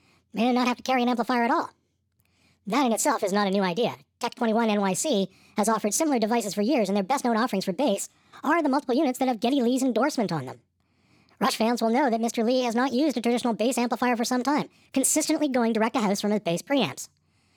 and not have to carry an amplifier at all. That in itself is not a new idea. Tech21 NYC has offered similar devices for years and their best-known offerings for bass are the multiple units that have Getty Lee's endorsement on them. Rush fans will know that Mr. Lee has not used a traditional bass amplifier for some time, consistently going direct to house from his bass preamps.